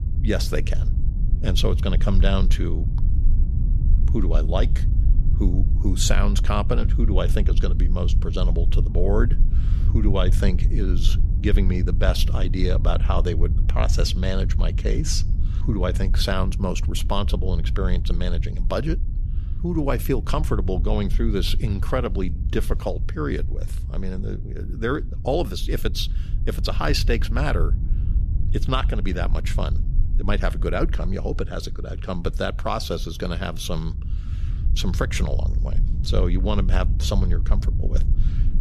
yes they can and so it's going to come down to who do I like who who sounds competent who do I think is going to be most presentable to the board who do I think is giving me the best idea about how they would process manage my case who do I think sounds most responsible and experienced in managing a budget who do I feel comfortable going through this incredibly difficult period with? I mean, there, all of this. If it's if it's a high stakes matter, it's not going to be that much fun. It might have a good outcome. You hope it has a good outcome, but that process is going to have some some friction along the way. So you want to have someone you're comfortable with,